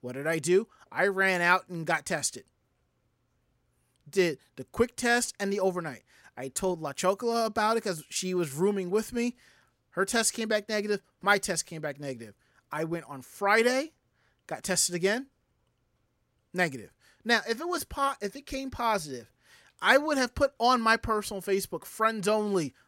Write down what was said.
What did I do? I ran out and got tested. Did the quick test and the overnight. I told La Chocola about it because she was rooming with me. Her test came back negative. My test came back negative. I went on Friday, got tested again. Negative. Now, if it was po if it came positive, I would have put on my personal Facebook friends only